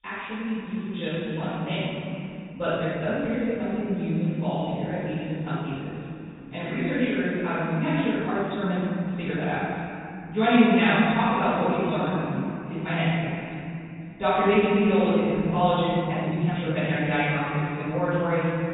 actually be just one thing, but there does appear to be something new involved here, at least in some cases. And researchers out of New Hampshire are determined to figure that out. Joining me now to talk about what we've learned is my next guest. Dr. David Needle is a pathologist at the New Hampshire Veterinary Diagnostics Laboratory